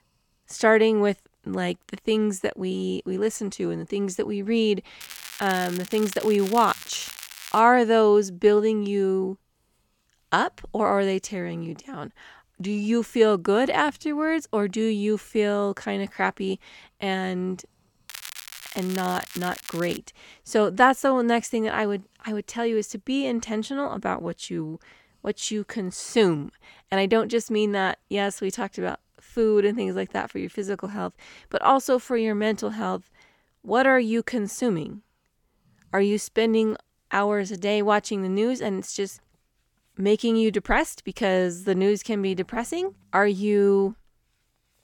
starting with like the things that we, we listen to and the things that we read, um, the things that we watch, are those building you? Up, or are they tearing you down do you feel good afterwards or do you feel kind of crappy and and not not great so that's the next thing that i would i would tell you is to be intentional about what you what you consume and i don't just mean that yes we talked about food and things like that for your physical health but also for your mental health what are you consuming are you spending hours a day watching the news and it's just making you depressed because the news can be depressing are you